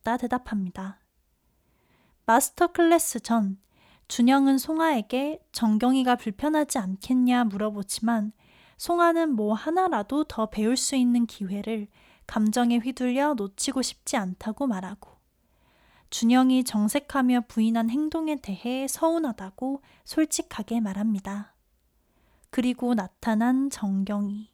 대답합니다. 마스터 클래스 전 준영은 송아에게 정경이가 불편하지 않겠냐 물어보지만 송아는 뭐 하나라도 더 배울 수 있는 기회를 감정에 휘둘려 놓치고 싶지 않다고 말하고 준영이 정색하며 부인한 행동에 대해 서운하다고 솔직하게 말합니다. 그리고 나타난 정경이.